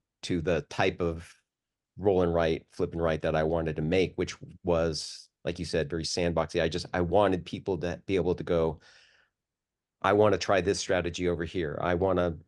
to the type of roll and write flip and write that I wanted to make which was like you said very sandboxy I just I wanted people to be able to go I want to try this strategy over here I want to